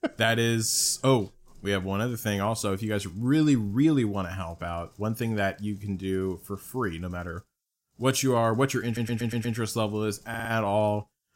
that is oh we have one other thing also. If you guys really, really want to help out, one thing that you can do for free, no matter what you are, what your interest level is at all,